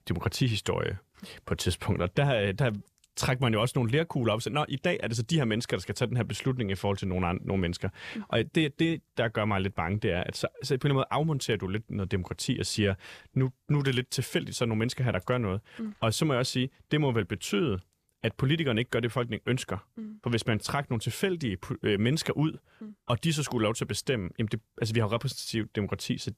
demokratihistorie på et tidspunkt, og der... der trækker man jo også nogle lærkugler op så Nå, i dag er det så de her mennesker, der skal tage den her beslutning i forhold til nogle andre nogle mennesker. Mm. Og det, det, der gør mig lidt bange, det er, at så, altså på en eller måde afmonterer du lidt noget demokrati og siger, nu, nu er det lidt tilfældigt, så er nogle mennesker her, der gør noget. Mm. Og så må jeg også sige, det må vel betyde, at politikerne ikke gør det, ikke ønsker. Mm. For hvis man trækker nogle tilfældige mennesker ud, mm. og de så skulle lov til at bestemme, jamen det, altså vi har jo repræsentativ demokrati, så